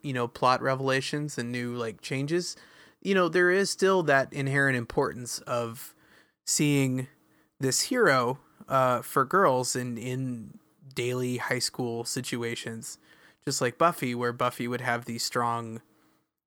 you know plot revelations and new like changes, you know, there is still that inherent importance of seeing this hero. Uh, for girls in in daily high school situations just like Buffy where Buffy would have these strong